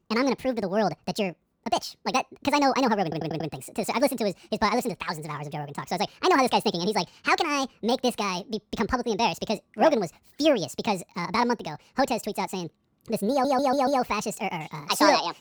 and I'm gonna prove to the world that you're a bitch like that, because I know I know how Rogan thinks. To I've listened to his his, I listened to thousands of hours of Joe Rogan talk. So I was like, I know how this guy's thinking, and he's like, how can I make this guy be, become publicly embarrassed? Because Rogan right. was furious because uh, about a month ago, Hotez tweets out saying. This neo-fascist or or uh, I pseudo, saw that,